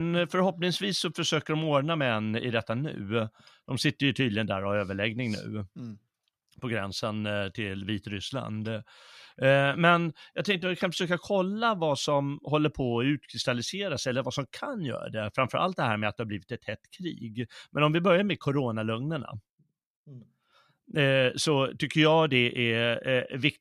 förhoppningsvis så försöker de ordna med en i detta nu. De sitter ju tydligen där och har överläggning nu, mm. på gränsen till Vitryssland. Eh, men jag tänkte att vi kan försöka kolla vad som håller på att utkristalliseras, eller vad som kan göra det, framförallt det här med att det har blivit ett hett krig. Men om vi börjar med coronalugnerna eh, så tycker jag det är eh,